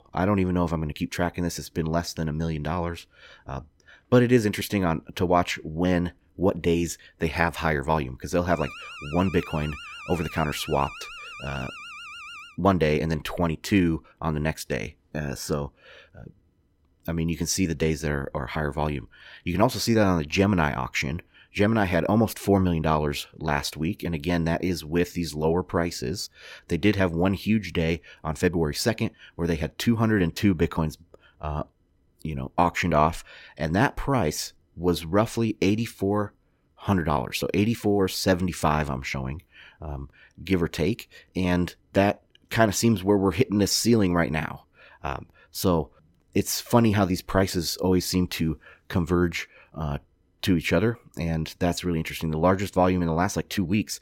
i don't even know if i'm going to keep tracking this it's been less than a million dollars uh but it is interesting on to watch when what days they have higher volume because they'll have like one Bitcoin over the counter swapped uh, one day and then 22 on the next day. Uh, so, uh, I mean, you can see the days that are, are higher volume. You can also see that on the Gemini auction. Gemini had almost four million dollars last week, and again, that is with these lower prices. They did have one huge day on February second, where they had 202 Bitcoins. Uh, you know, auctioned off, and that price was roughly eighty four hundred dollars. So eighty four seventy five. I'm showing, um, give or take, and that kind of seems where we're hitting this ceiling right now. Um, so it's funny how these prices always seem to converge uh, to each other, and that's really interesting. The largest volume in the last like two weeks